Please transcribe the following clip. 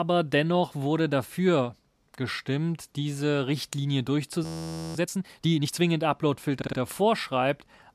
dennoch wurde dafür gestimmt, diese Richtlinie durchzusetzen, die nicht zwingend Uploadfilter vorschreibt,